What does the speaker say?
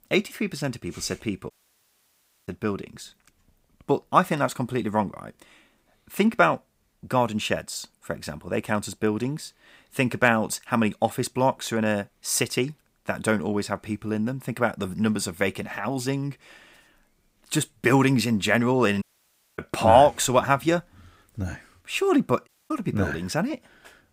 83% of people said people, said buildings. but i think that's completely wrong, right? think about. Garden sheds, for example, they count as buildings. Think about how many office blocks are in a city that don't always have people in them. Think about the numbers of vacant housing, just buildings in general, in know parks no. or what have you. No, surely, but got to be buildings, isn't no. it?